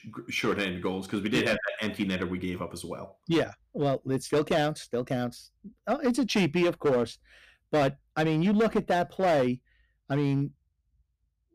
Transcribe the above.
shorthanded goals because we did yeah. have that empty netter we gave up as well. Yeah. Well, it still counts. Still counts. Oh, it's a cheapie, of course. But I mean, you look at that play, I mean,